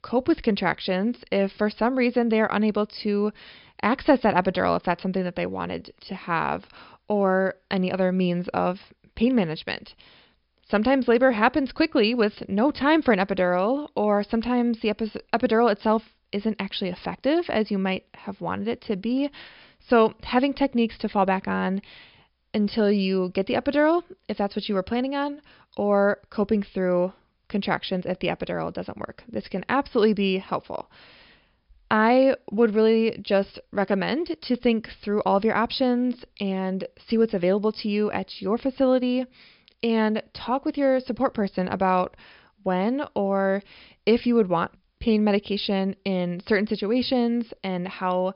cope with contractions if, for some reason, they are unable to access that epidural, if that's something that they wanted to have, or any other means of pain management. Sometimes labor happens quickly with no time for an epidural, or sometimes the epi- epidural itself isn't actually effective as you might have wanted it to be. So, having techniques to fall back on. Until you get the epidural, if that's what you were planning on, or coping through contractions if the epidural doesn't work. This can absolutely be helpful. I would really just recommend to think through all of your options and see what's available to you at your facility and talk with your support person about when or if you would want pain medication in certain situations and how